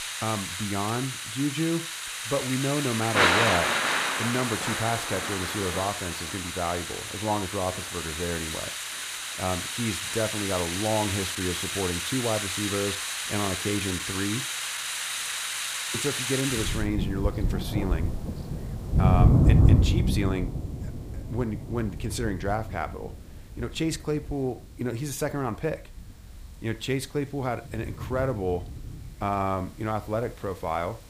um, beyond Juju, but we know no matter what, the number two pass catcher in the Steelers' offense is going to be valuable as long as Roethlisberger is there. Anyway, um, he's definitely got a long history of supporting two wide receivers and on occasion three. And so if you get into this range and you're looking for ceiling. Um, and, and cheap ceiling, when when considering draft capital, you know Chase Claypool, you know he's a second round pick. You know Chase Claypool had an incredible, um, you know athletic profile,